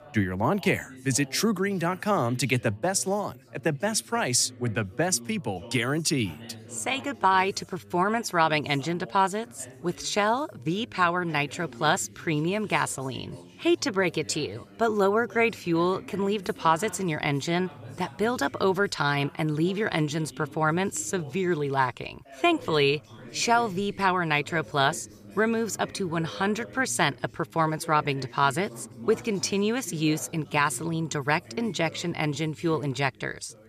do your lawn care. Visit truegreen.com to get the best lawn at the best price with the best people guaranteed. Say goodbye to performance robbing engine deposits with Shell V Power Nitro Plus Premium Gasoline. Hate to break it to you, but lower grade fuel can leave deposits in your engine that build up over time and leave your engine's performance severely lacking. Thankfully, Shell V Power Nitro Plus. Removes up to 100% of performance robbing deposits with continuous use in gasoline direct injection engine fuel injectors.